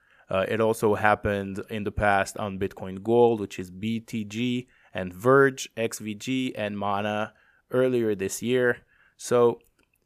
uh, it also happened in the past on bitcoin gold which is btg and verge xvg and mana earlier this year so